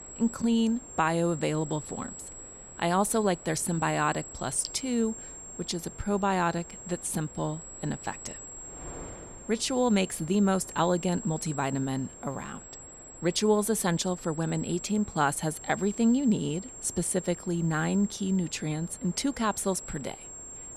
in clean, bioavailable forms. I also like their Symbiotic Plus 2, which is a probiotic that's simple and effective. Ritual makes the most elegant multivitamin around. Ritual's Essential for Women 18 Plus has everything you need, specifically nine key nutrients, in two capsules per day.